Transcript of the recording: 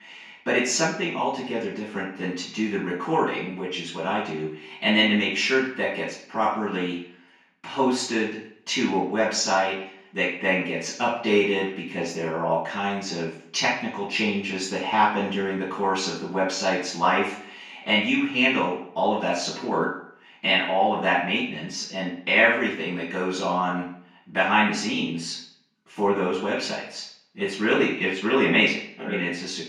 but it's something altogether different than to do the recording, which is what I do, and then to make sure that that gets properly posted to a website that then gets updated because there are all kinds of technical changes that happen during the course of the website's life. And you handle all of that support and all of that maintenance and everything that goes on behind the scenes for those websites it's really it's really amazing right. i mean it's just a,